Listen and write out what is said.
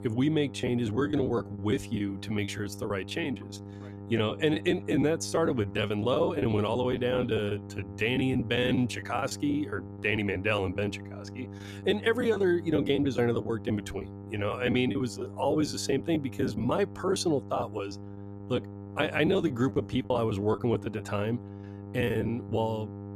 If we make changes, we're gonna work with you to make sure it's the right changes. Right. You know, and, and and that started with Devin Lowe, and it went all the way down to, to Danny and Ben Chaikosky, or Danny Mandel and Ben Chikoski, and every other, you know, game designer that worked in between. You know, I mean, it was always the same thing because my personal thought was look, I, I know the group of people I was working with at the time, and while